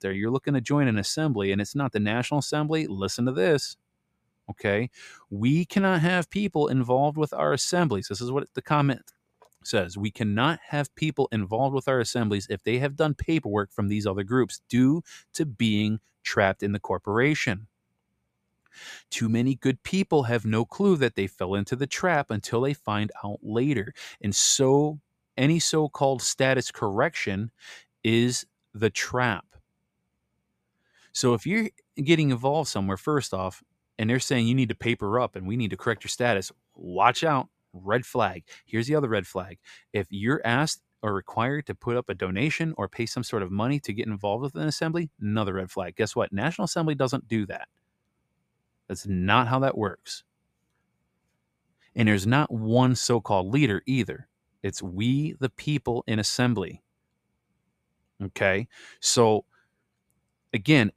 there you're looking to join an assembly and it's not the national assembly listen to this okay we cannot have people involved with our assemblies this is what the comment Says we cannot have people involved with our assemblies if they have done paperwork from these other groups due to being trapped in the corporation. Too many good people have no clue that they fell into the trap until they find out later. And so, any so called status correction is the trap. So, if you're getting involved somewhere, first off, and they're saying you need to paper up and we need to correct your status, watch out. Red flag. Here's the other red flag. If you're asked or required to put up a donation or pay some sort of money to get involved with an assembly, another red flag. Guess what? National Assembly doesn't do that. That's not how that works. And there's not one so called leader either. It's we, the people in assembly. Okay. So, again,